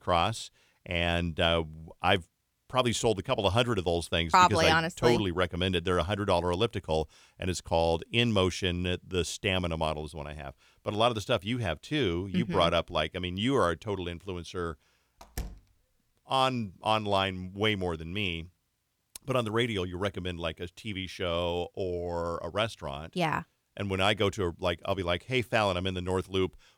and uh, I've. Probably sold a couple of hundred of those things Probably, because I honestly. totally recommended. They're a hundred dollar elliptical, and it's called In Motion. The Stamina model is the one I have. But a lot of the stuff you have too. You mm-hmm. brought up like, I mean, you are a total influencer on online way more than me. But on the radio, you recommend like a TV show or a restaurant. Yeah. And when I go to a, like, I'll be like, "Hey Fallon, I'm in the North Loop.